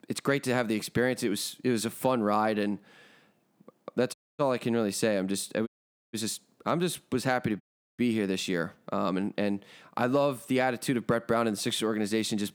it's great to have the experience it was it was a fun ride and that's all i can really say i'm just it was just I'm just was happy to be here this year, um, and and I love the attitude of Brett Brown and the Sixers organization. Just